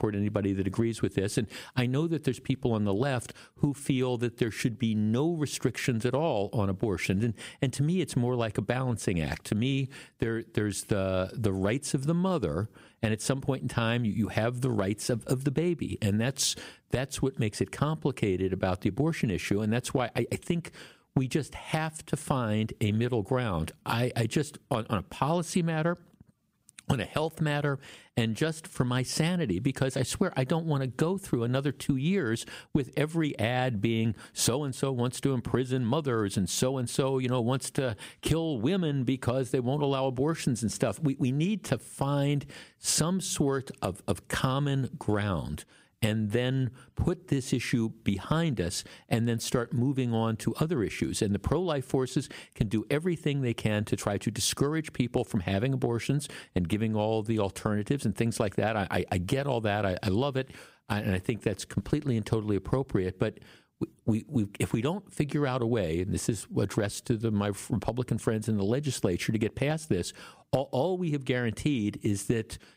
anybody that agrees with this. And I know that there's people on the left who feel that there should be no restrictions at all on abortions. And and to me it's more like a balancing act. To me, there there's the the rights of the mother, and at some point in time you have the rights of, of the baby. And that's that's what makes it complicated about the abortion issue, and that's why I, I think we just have to find a middle ground. I, I just on, on a policy matter, on a health matter, and just for my sanity, because I swear I don't want to go through another two years with every ad being so and so wants to imprison mothers and so and so, you know, wants to kill women because they won't allow abortions and stuff. We we need to find some sort of, of common ground. And then put this issue behind us, and then start moving on to other issues. And the pro-life forces can do everything they can to try to discourage people from having abortions and giving all the alternatives and things like that. I, I, I get all that. I, I love it, I, and I think that's completely and totally appropriate. But we, we, we, if we don't figure out a way, and this is addressed to the, my Republican friends in the legislature to get past this, all, all we have guaranteed is that